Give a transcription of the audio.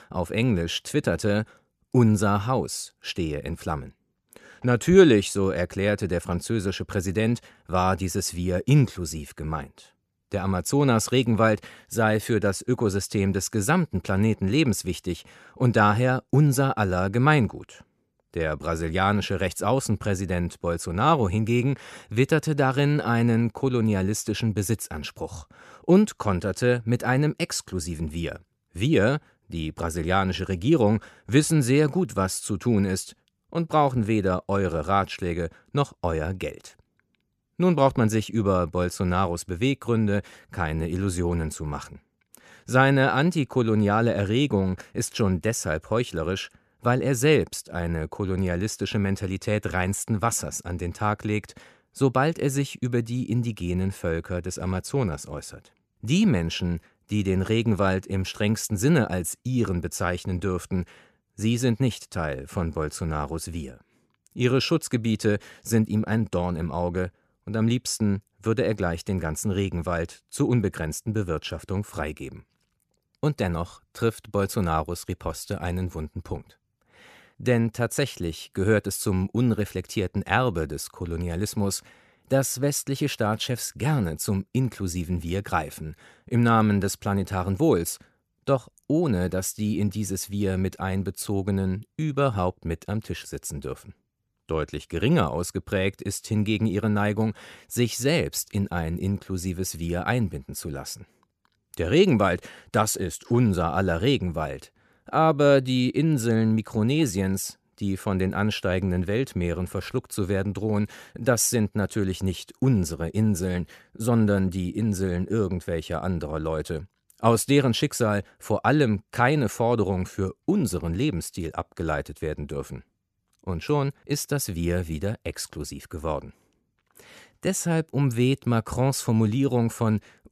auf Englisch twitterte, unser Haus stehe in Flammen? Natürlich, so erklärte der französische Präsident, war dieses Wir inklusiv gemeint. Der Amazonas-Regenwald sei für das Ökosystem des gesamten Planetenlebens wichtig und daher unser aller Gemeingut. Der brasilianische Rechtsaußenpräsident Bolsonaro hingegen witterte darin einen kolonialistischen Besitzanspruch und konterte mit einem exklusiven Wir. Wir, die brasilianische Regierung, wissen sehr gut, was zu tun ist und brauchen weder eure Ratschläge noch euer Geld. Nun braucht man sich über Bolsonaros Beweggründe keine Illusionen zu machen. Seine antikoloniale Erregung ist schon deshalb heuchlerisch, weil er selbst eine kolonialistische Mentalität reinsten Wassers an den Tag legt, sobald er sich über die indigenen Völker des Amazonas äußert. Die Menschen, die den Regenwald im strengsten Sinne als ihren bezeichnen dürften, sie sind nicht Teil von Bolsonaros Wir. Ihre Schutzgebiete sind ihm ein Dorn im Auge, und am liebsten würde er gleich den ganzen Regenwald zur unbegrenzten Bewirtschaftung freigeben. Und dennoch trifft Bolsonaros Riposte einen wunden Punkt. Denn tatsächlich gehört es zum unreflektierten Erbe des Kolonialismus, dass westliche Staatschefs gerne zum inklusiven Wir greifen, im Namen des planetaren Wohls, doch ohne, dass die in dieses Wir mit Einbezogenen überhaupt mit am Tisch sitzen dürfen deutlich geringer ausgeprägt ist hingegen ihre Neigung, sich selbst in ein inklusives Wir einbinden zu lassen. Der Regenwald, das ist unser aller Regenwald, aber die Inseln Mikronesiens, die von den ansteigenden Weltmeeren verschluckt zu werden drohen, das sind natürlich nicht unsere Inseln, sondern die Inseln irgendwelcher anderer Leute, aus deren Schicksal vor allem keine Forderung für unseren Lebensstil abgeleitet werden dürfen. Und schon ist das Wir wieder exklusiv geworden. Deshalb umweht Macrons Formulierung von